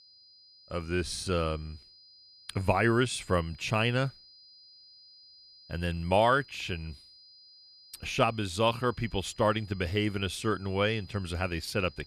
of this um, virus from China. And then March, and Shabbat Zohar, people starting to behave in a certain way in terms of how they set up the